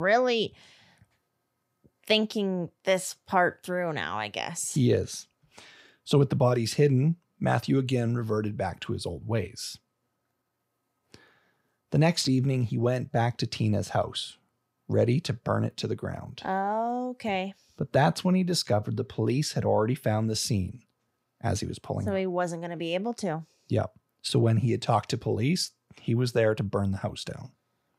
really thinking this part through now, I guess. He is. So with the bodies hidden, Matthew again reverted back to his old ways the next evening he went back to tina's house ready to burn it to the ground okay but that's when he discovered the police had already found the scene as he was pulling so it. he wasn't going to be able to yep so when he had talked to police he was there to burn the house down